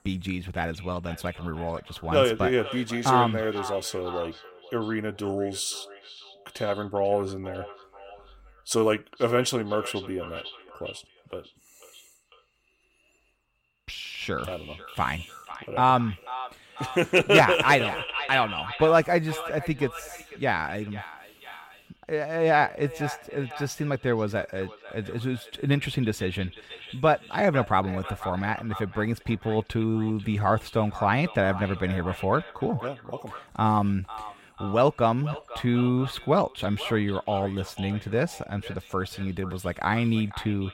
bgs with that as well then so i can re-roll it just once no, yeah bgs yeah, um, are in there there's also like arena duels tavern brawl is in there so like eventually mercs will be in that quest but sure i don't know fine Whatever. um yeah i don't i don't know but like i just i think it's yeah i don't yeah, it just, it just seemed like there was a, a it was an interesting decision, but I have no problem with the format. And if it brings people to the Hearthstone client that I've never been here before, cool. Yeah, welcome. Um, Welcome to Squelch. I'm sure you're all listening to this. I'm sure the first thing you did was like, I need to